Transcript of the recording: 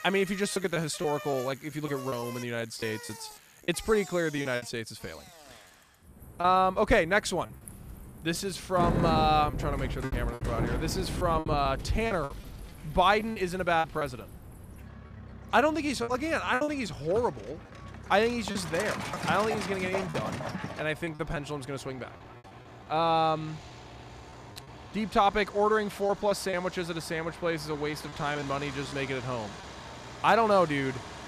I mean, if you just look at the historical, like if you look at Rome and the United States, it's it's pretty clear the United States is failing. Um, okay. Next one. This is from uh, I'm trying to make sure the camera doesn't go out here. This is from uh, Tanner. Biden isn't a bad president. I don't think he's like, again, I don't think he's horrible. I think he's just there. I don't think he's going to get anything done. And I think the pendulum's going to swing back. Um, Deep topic, ordering four plus sandwiches at a sandwich place is a waste of time and money, just make it at home. I don't know, dude.